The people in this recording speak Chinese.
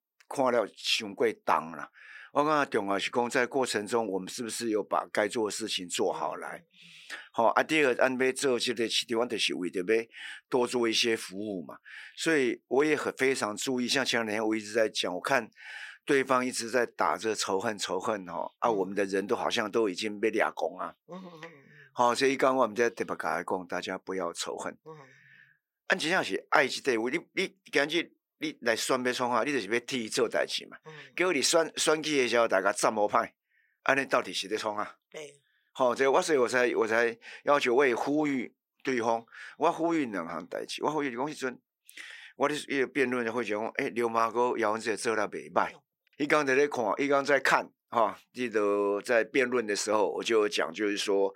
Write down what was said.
看了雄贵党啦。我讲啊，当下是讲在过程中，我们是不是有把该做的事情做好来？好啊，第二安排之后就得七点万的行为，对不对？多做一些服务嘛。所以我也很非常注意，像前两天我一直在讲，我看对方一直在打着仇恨，仇恨哈啊，我们的人都好像都已经被俩攻啊。嗯嗯嗯好，所以刚刚我们在对吧？俩大家不要仇恨。嗯、啊。安吉祥是爱是对我，你你赶紧你来算咩创啊？你就是要替做代志嘛。嗯，叫你算算计的时候，大家怎么派？按你到底是在创啊？对、嗯，好，这我以我才我才要求我也呼吁对方，我呼吁两项代志，我呼吁讲一声，我的辩论会讲，诶、欸，流氓哥，姚文志做到北派。一刚才在看，一刚在看哈，记得在辩论的时候，我就讲，就是说